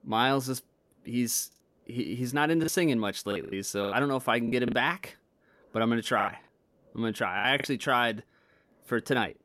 Miles is he's he, he's not into singing much lately. So I don't know if I can get him back, but I'm going to try. I'm gonna try. I actually tried for tonight,